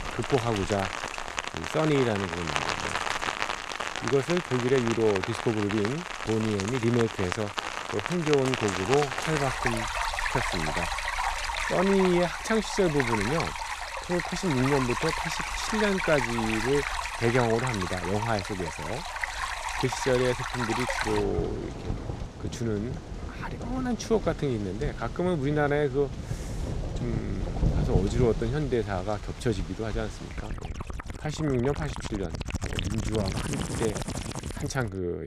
극복하고자 이 써니라는 곡을 만들었네요. 이것을 독일의 유로 디스코 그룹인 보니엠이 리메이크해서 또 흥겨운 곡으로 탈바꿈 시켰습니다. 써니의 학창 시절 부분은요, 1986년부터 87년까지를 배경으로 합니다. 영화 속에서. 그시절의 소품들이 주로 이렇게 그 주는 아련한 추억 같은 게 있는데, 가끔은 우리나라의그좀 다소 어지러웠던 현대사가 겹쳐지기도 하지 않습니까? 예. 86년, 87년. 뭐 민주화가 한때 한창 그~